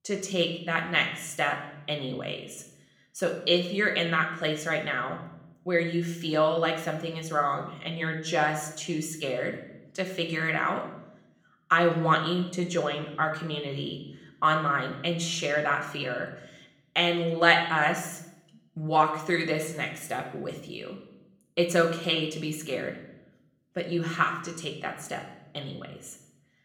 to take that next step, anyways. So, if you're in that place right now where you feel like something is wrong and you're just too scared to figure it out, I want you to join our community online and share that fear and let us walk through this next step with you it's okay to be scared but you have to take that step anyways